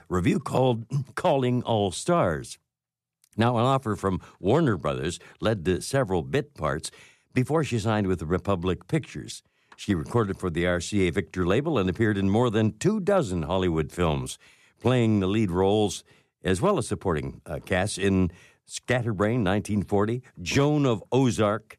review called Calling All Stars. Now, an offer from Warner Brothers led to several bit parts before she signed with the Republic Pictures she recorded for the rca victor label and appeared in more than two dozen hollywood films playing the lead roles as well as supporting casts in scatterbrain 1940 joan of ozark